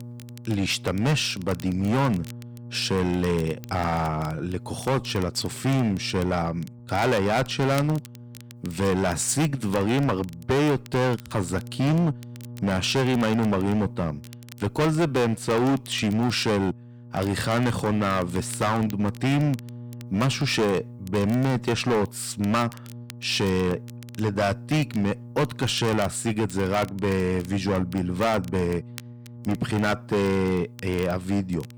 להשתמש בדמיון של הלקוחות, של הצופים, של הקהל היעד שלנו, ולהשיג דברים הרבה יותר חזקים מאשר אם היינו מראים אותם, וכל זה באמצעות שימוש של עריכה נכונה וסאונד מתאים, משהו שבאמת יש לו עוצמה שלדעתי מאוד קשה להשיג את זה רק בוויז'ואל בלבד ב- מבחינת הווידאו.